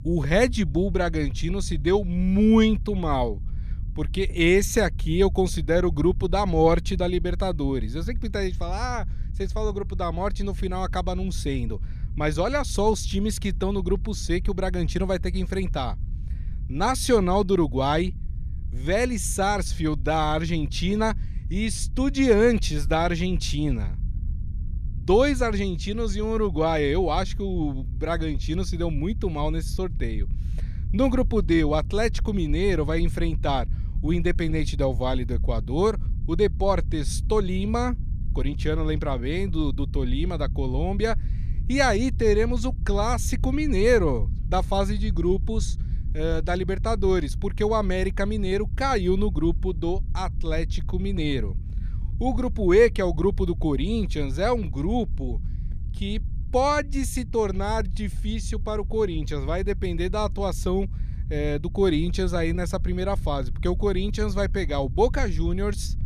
o Red Bull Bragantino se deu muito mal, porque esse aqui eu considero o grupo da morte da Libertadores. Eu sei que muita gente fala: ah, vocês falam grupo da morte e no final acaba não sendo. Mas olha só os times que estão no grupo C que o Bragantino vai ter que enfrentar: Nacional do Uruguai, Vélez Sarsfield da Argentina. Estudantes da Argentina. Dois argentinos e um uruguaia. Eu acho que o Bragantino se deu muito mal nesse sorteio. No grupo D, o Atlético Mineiro vai enfrentar o Independente del Valle do Equador, o Deportes Tolima corintiano, lembra bem do, do Tolima, da Colômbia. E aí teremos o clássico mineiro da fase de grupos. Da Libertadores, porque o América Mineiro caiu no grupo do Atlético Mineiro. O grupo E, que é o grupo do Corinthians, é um grupo que pode se tornar difícil para o Corinthians, vai depender da atuação é, do Corinthians aí nessa primeira fase, porque o Corinthians vai pegar o Boca Juniors,